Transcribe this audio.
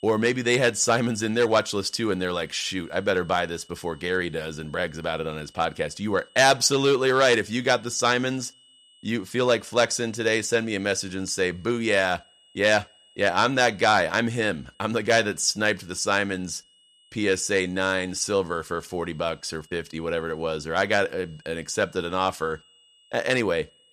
or maybe they had simons in their watch list too and they're like shoot i better buy this before gary does and brags about it on his podcast you are absolutely right if you got the simons you feel like flexing today send me a message and say boo yeah yeah yeah i'm that guy i'm him i'm the guy that sniped the simons PSA nine silver for forty bucks or fifty, whatever it was. Or I got an accepted an offer. Uh, Anyway,